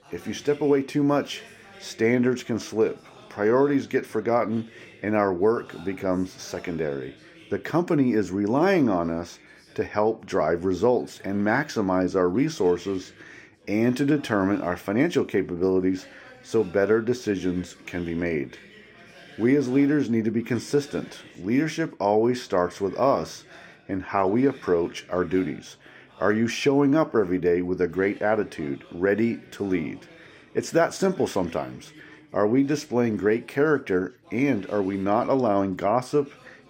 If you step away too much, standards can slip, priorities get forgotten and our work becomes secondary. The company is relying on us to help drive results and maximize our resources and to determine our financial capabilities so better decisions can be made. We as leaders need to be consistent. Leadership always starts with us and how we approach our duties. Are you showing up every day with a great attitude, ready to lead? It's that simple sometimes. Are we displaying great character and are we not allowing gossip